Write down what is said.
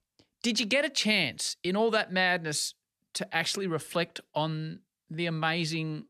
Did you get a chance in all that madness to actually reflect on the amazing